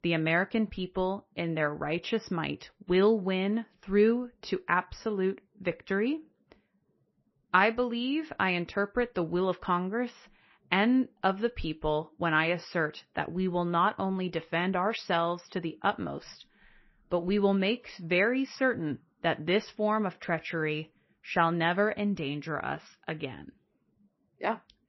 the American people in their righteous might will win through to absolute victory. I believe I interpret the will of Congress and of the people when I assert that we will not only defend ourselves to the utmost, but we will make very certain that this form of treachery shall never endanger us again. Yeah.